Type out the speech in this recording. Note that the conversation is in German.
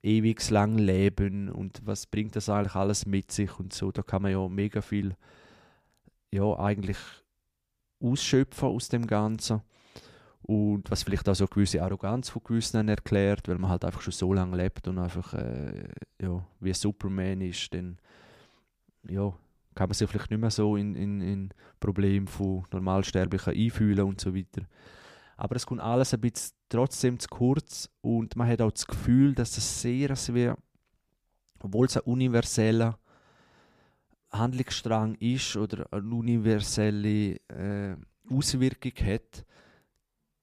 ewig lang leben und was bringt das eigentlich alles mit sich und so da kann man ja mega viel ja eigentlich ausschöpfen aus dem Ganzen und was vielleicht auch so eine gewisse Arroganz von gewissen erklärt weil man halt einfach schon so lange lebt und einfach äh, ja wie Superman ist dann ja kann man sich vielleicht nicht mehr so in in in Probleme von normal einfühlen und so weiter aber es kommt alles ein bisschen trotzdem zu kurz und man hat auch das Gefühl, dass es sehr, dass es wie, obwohl es ein universeller Handlungsstrang ist oder eine universelle äh, Auswirkung hat,